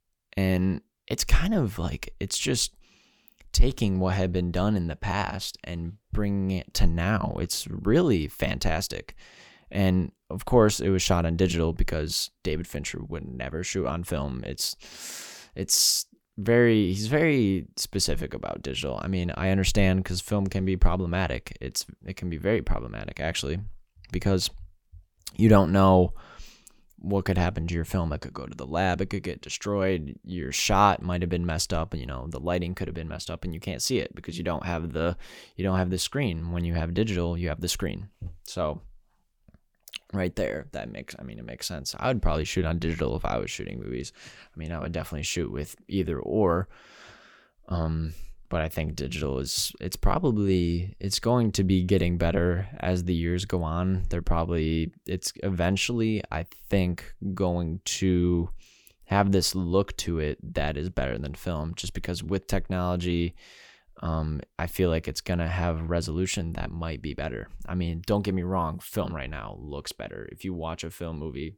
and it's kind of like it's just taking what had been done in the past and bringing it to now it's really fantastic and of course it was shot on digital because david fincher would never shoot on film it's it's very he's very specific about digital i mean i understand cuz film can be problematic it's it can be very problematic actually because you don't know what could happen to your film it could go to the lab it could get destroyed your shot might have been messed up and you know the lighting could have been messed up and you can't see it because you don't have the you don't have the screen when you have digital you have the screen so right there that makes i mean it makes sense i would probably shoot on digital if i was shooting movies i mean i would definitely shoot with either or um but I think digital is it's probably it's going to be getting better as the years go on they're probably it's eventually I think going to have this look to it that is better than film just because with technology um, I feel like it's going to have resolution that might be better I mean don't get me wrong film right now looks better if you watch a film movie